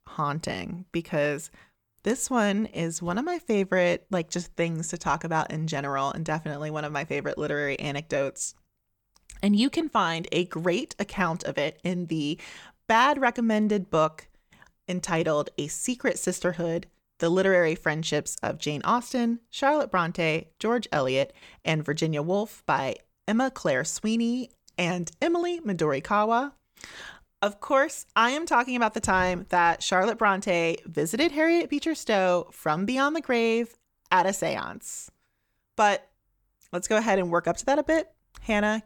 haunting because this one is one of my favorite like just things to talk about in general and definitely one of my favorite literary anecdotes and you can find a great account of it in the bad recommended book entitled a secret sisterhood the literary friendships of Jane Austen, Charlotte Bronte, George Eliot, and Virginia Woolf by Emma Claire Sweeney and Emily Midorikawa. Of course, I am talking about the time that Charlotte Bronte visited Harriet Beecher Stowe from beyond the grave at a seance. But let's go ahead and work up to that a bit. Hannah,